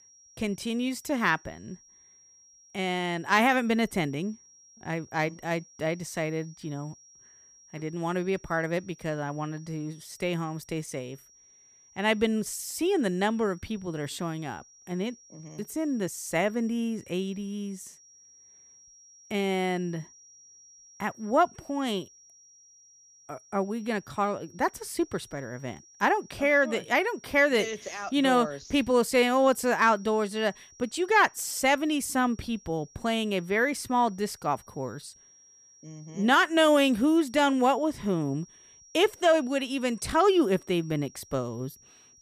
continues to happen. And I haven't been attending. I, I, I, I decided, you know, I didn't want to be a part of it because I wanted to stay home, stay safe. And I've been seeing the number of people that are showing up, and it mm-hmm. it's in the seventies, eighties, and at what point are, are we gonna call? That's a super spreader event. I don't care that I don't care that it's you know people are saying, "Oh, it's the outdoors," but you got seventy some people playing a very small disc golf course, mm-hmm. not knowing who's done what with whom. If they would even tell you if they've been exposed,